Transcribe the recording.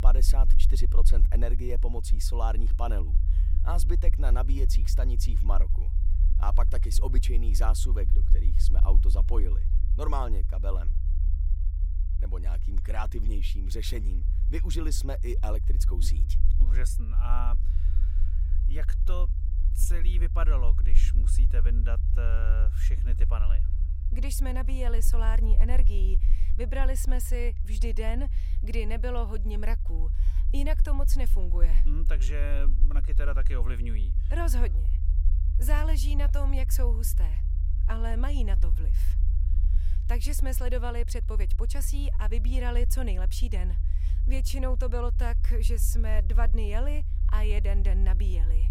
54% energie pomocí solárních panelů a zbytek na nabíjecích stanicích v Maroku. A pak taky z obyčejných zásuvek, do kterých jsme auto zapojili. Normálně kabelem nebo nějakým kreativnějším řešením. Využili jsme i elektrickou síť. Hmm, A jak to celý vypadalo, když musíte vyndat všechny ty panely. Když jsme nabíjeli solární energii, vybrali jsme si vždy den kdy nebylo hodně mraků. Jinak to moc nefunguje. Hmm, takže mraky teda taky ovlivňují. Rozhodně. Záleží na tom, jak jsou husté, ale mají na to vliv. Takže jsme sledovali předpověď počasí a vybírali co nejlepší den. Většinou to bylo tak, že jsme dva dny jeli a jeden den nabíjeli.